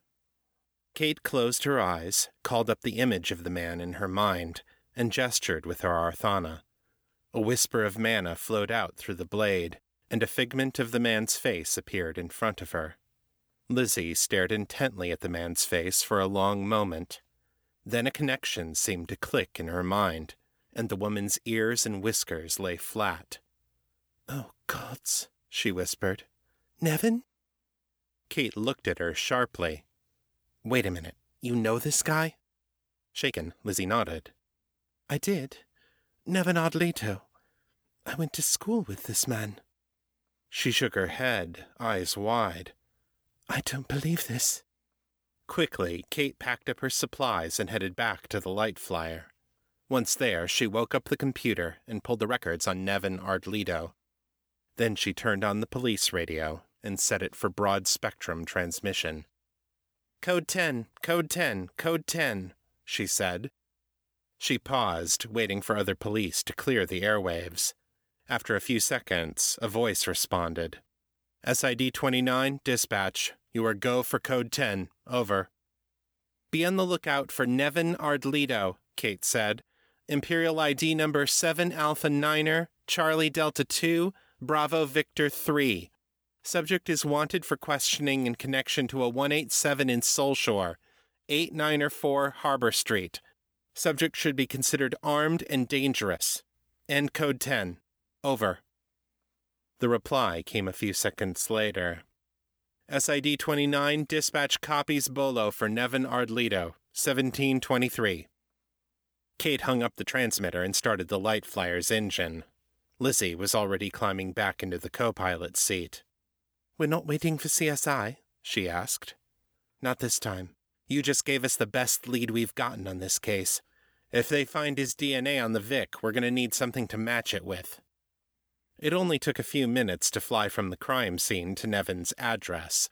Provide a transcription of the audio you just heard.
Kate closed her eyes, called up the image of the man in her mind, and gestured with her Arthana. A whisper of mana flowed out through the blade, and a figment of the man's face appeared in front of her. Lizzie stared intently at the man's face for a long moment. Then a connection seemed to click in her mind, and the woman's ears and whiskers lay flat. Oh, gods, she whispered. Nevin? Kate looked at her sharply. Wait a minute. You know this guy? Shaken, Lizzie nodded. I did. Nevin Odlito. I went to school with this man. She shook her head, eyes wide. I don't believe this. Quickly, Kate packed up her supplies and headed back to the light flyer. Once there, she woke up the computer and pulled the records on Nevin Ardledo. Then she turned on the police radio and set it for broad spectrum transmission. Code 10, Code 10, Code 10, she said. She paused, waiting for other police to clear the airwaves. After a few seconds, a voice responded SID 29, dispatch you are go for code 10 over be on the lookout for nevin ardledo kate said imperial id number 7 alpha 9er charlie delta 2 bravo victor 3 subject is wanted for questioning in connection to a 187 in sulshore 894 harbor street subject should be considered armed and dangerous end code 10 over the reply came a few seconds later sid 29 dispatch copies bolo for nevin ardledo 1723 kate hung up the transmitter and started the light flyer's engine lizzie was already climbing back into the co-pilot's seat we're not waiting for csi she asked not this time you just gave us the best lead we've gotten on this case if they find his dna on the vic we're going to need something to match it with it only took a few minutes to fly from the crime scene to Nevin's address,